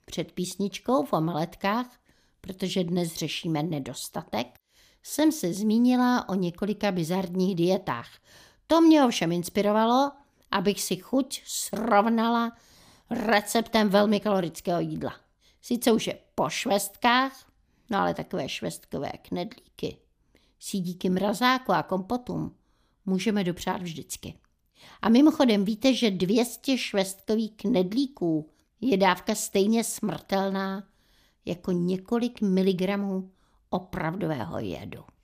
před písničkou o maletkách, protože dnes řešíme nedostatek, jsem se zmínila o několika bizardních dietách. To mě ovšem inspirovalo, abych si chuť srovnala receptem velmi kalorického jídla. Sice už je po švestkách, no ale takové švestkové knedlíky. Sí díky mrazáku a kompotům můžeme dopřát vždycky. A mimochodem, víte, že 200 švestkových knedlíků je dávka stejně smrtelná jako několik miligramů opravdového jedu.